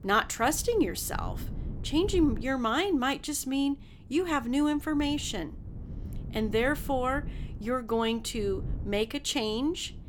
not trusting yourself. Changing your mind might just mean you have new information. And therefore, you're going to make a change